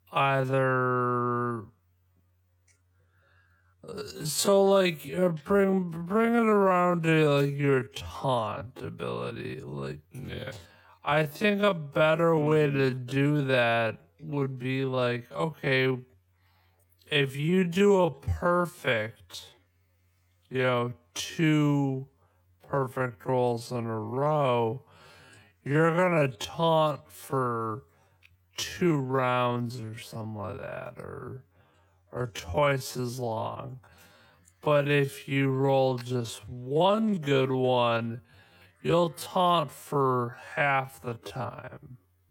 either so like bring, bring it around to like your taunt ability. Like yeah. I think a better way to do that would be like okay if you do a perfect, you know, two perfect rolls in a row, you're gonna taunt for two rounds or something like that or or twice as long. But if you roll just one good one, you'll taunt for half the time.